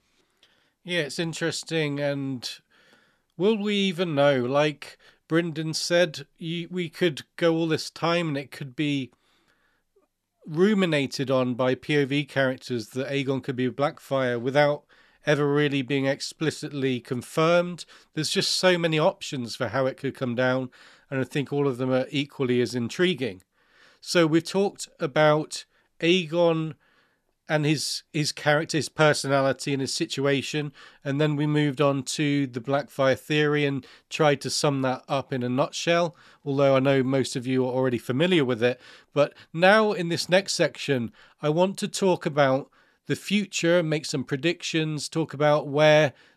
Yeah, it's interesting. And will we even know, like, Brendan said, you, We could go all this time and it could be ruminated on by POV characters that Aegon could be Blackfire without ever really being explicitly confirmed. There's just so many options for how it could come down, and I think all of them are equally as intriguing. So we've talked about Aegon. And his, his character, his personality, and his situation. And then we moved on to the Blackfire theory and tried to sum that up in a nutshell. Although I know most of you are already familiar with it. But now, in this next section, I want to talk about the future, make some predictions, talk about where